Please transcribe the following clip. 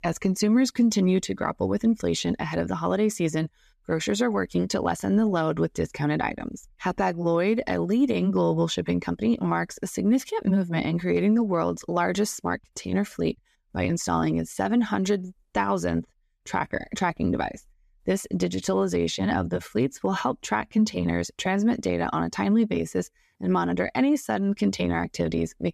As consumers continue to grapple with inflation ahead of the holiday season, grocers are working to lessen the load with discounted items. Hapag-Lloyd, a leading global shipping company, marks a significant movement in creating the world's largest smart container fleet by installing its 700,000th tracking device. This digitalization of the fleets will help track containers, transmit data on a timely basis, and monitor any sudden container activities,